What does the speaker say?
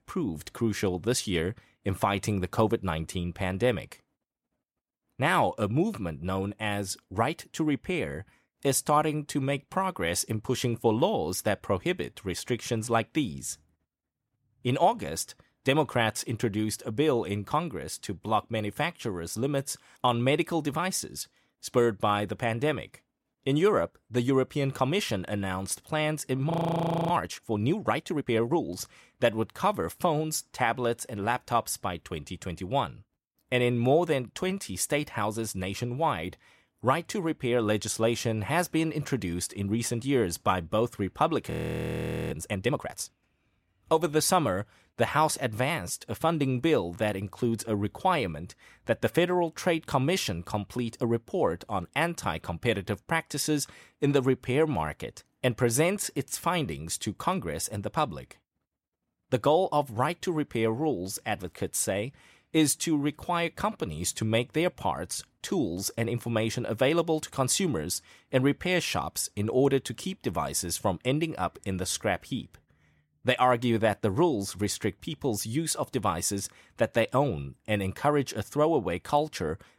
proved crucial this year in fighting the COVID 19 pandemic. Now, a movement known as Right to Repair is starting to make progress in pushing for laws that prohibit restrictions like these. In August, Democrats introduced a bill in Congress to block manufacturers' limits on medical devices spurred by the pandemic. In Europe, the European Commission announced plans in March for new right to repair rules that would cover phones, tablets, and laptops by 2021. And in more than 20 state houses nationwide, right to repair legislation has been introduced in recent years by both Republicans and Democrats. Over the summer, the House advanced a funding bill that includes a requirement that the Federal Trade Commission complete a report on anti competitive practices in the repair market and presents its findings to Congress and the public. The goal of right to repair rules, advocates say, is to require companies to make their parts, tools, and information available to consumers and repair shops in order to keep devices from ending up in the scrap heap. They argue that the rules restrict people's use of devices that they own and encourage a throwaway culture